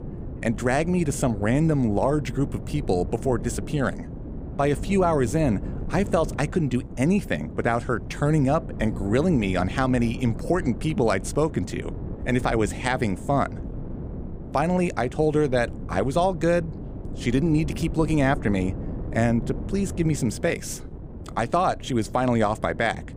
and drag me to some random large group of people before disappearing. By a few hours in, I felt I couldn't do anything without her turning up and grilling me on how many important people I'd spoken to and if I was having fun. Finally, I told her that I was all good, she didn't need to keep looking after me, and to please give me some space. I thought she was finally off my back.